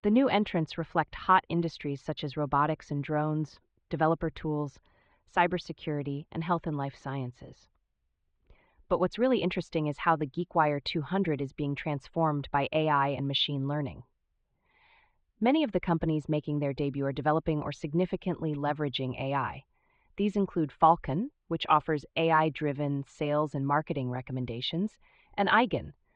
The new entrants reflect hot industries such as robotics and drones, developer tools, cybersecurity, and health and life sciences. But what's really interesting is how the GeekWire 200 is being transformed by AI and machine learning. Many of the companies making their debut are developing or significantly leveraging AI. These include Falcon, which offers AI driven sales and marketing recommendations, and Eigen,